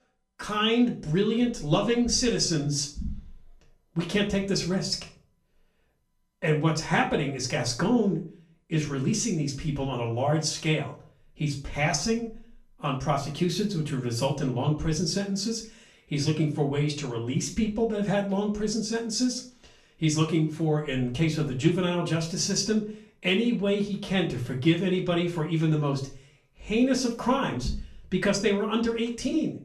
kind, brilliant, loving citizens, we can't take this risk. And what's happening is Gascon is releasing these people on a large scale. He's passing on prosecutions, which would result in long prison sentences. He's looking for ways to release people that have had long prison sentences. He's looking for, in case of the juvenile justice system, any way he can to forgive anybody for even the most heinous of crimes because they were under 18.